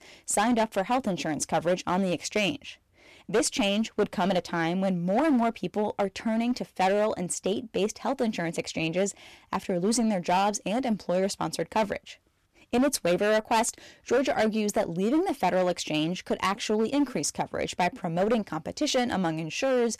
signed up for health insurance coverage on the exchange this change would come at a time when more and more people are turning to federal and state based health insurance exchanges after losing their jobs and employer sponsored coverage. In its waiver request, Georgia argues that leaving the federal exchange could actually increase coverage by promoting competition among insurers